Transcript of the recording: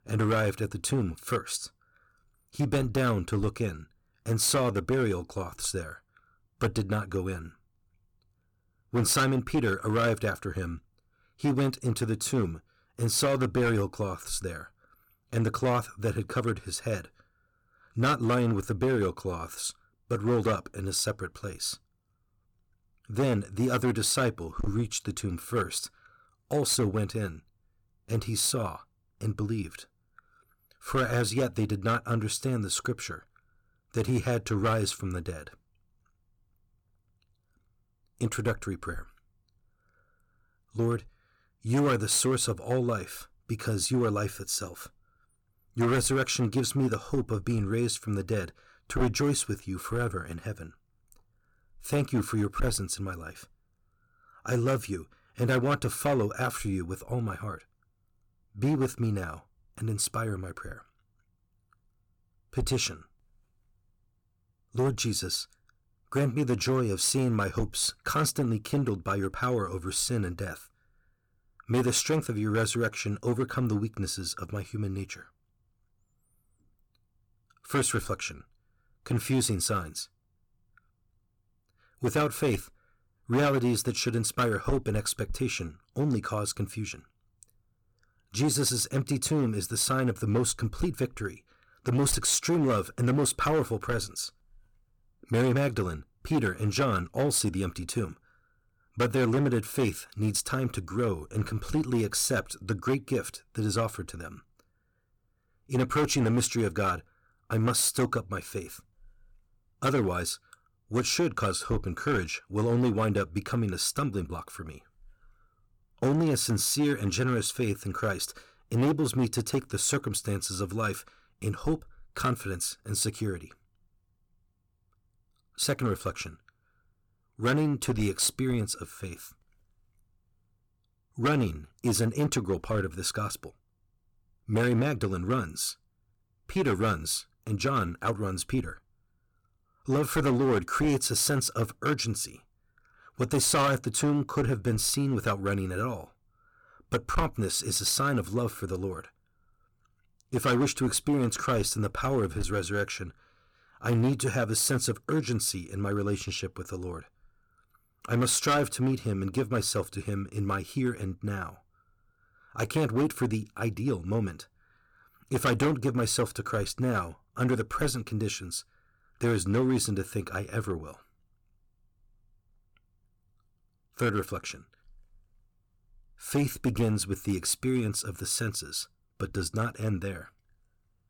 and arrived at the tomb first he bent down to look in and saw the burial cloths there, but did not go in. When Simon Peter arrived after him, he went into the tomb, and saw the burial cloths there, and the cloth that had covered his head, not lying with the burial cloths, but rolled up in a separate place. Then the other disciple who reached the tomb first also went in, and he saw and believed, for as yet they did not understand the scripture. That he had to rise from the dead. Introductory Prayer Lord, you are the source of all life because you are life itself. Your resurrection gives me the hope of being raised from the dead to rejoice with you forever in heaven. Thank you for your presence in my life. I love you and I want to follow after you with all my heart. Be with me now and inspire my prayer. Petition. Lord Jesus, grant me the joy of seeing my hopes constantly kindled by your power over sin and death. May the strength of your resurrection overcome the weaknesses of my human nature. First reflection Confusing Signs. Without faith, realities that should inspire hope and expectation only cause confusion. Jesus' empty tomb is the sign of the most complete victory, the most extreme love, and the most powerful presence. Mary Magdalene, Peter, and John all see the empty tomb, but their limited faith needs time to grow and completely accept the great gift that is offered to them. In approaching the mystery of God, I must stoke up my faith. Otherwise, what should cause hope and courage will only wind up becoming a stumbling block for me. Only a sincere and generous faith in Christ enables me to take the circumstances of life in hope, confidence, and security second reflection running to the experience of faith running is an integral part of this gospel mary magdalene runs peter runs and john outruns peter. love for the lord creates a sense of urgency what they saw at the tomb could have been seen without running at all but promptness is a sign of love for the lord if i wish to experience christ in the power of his resurrection. I need to have a sense of urgency in my relationship with the Lord. I must strive to meet Him and give myself to Him in my here and now. I can't wait for the ideal moment. If I don't give myself to Christ now, under the present conditions, there is no reason to think I ever will. Third Reflection Faith begins with the experience of the senses, but does not end there.